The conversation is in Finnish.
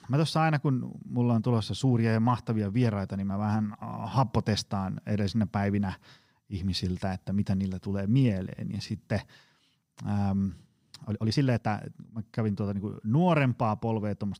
mä tuossa aina kun mulla on tulossa suuria ja mahtavia vieraita, niin mä vähän hapotestaan edellisinä päivinä ihmisiltä, että mitä niillä tulee mieleen. Ja sitten äm, oli, oli sille, että mä kävin tuota niin kuin nuorempaa polvea